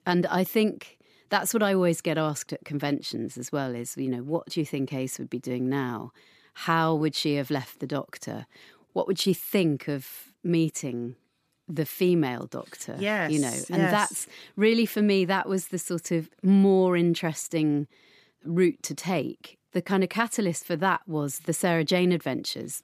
And I think that's what I always get asked at conventions as well is, you know, what do you think Ace would be doing now? How would she have left the doctor? What would she think of meeting the female doctor? Yes. You know, and yes. that's really for me, that was the sort of more interesting route to take the kind of catalyst for that was the sarah jane adventures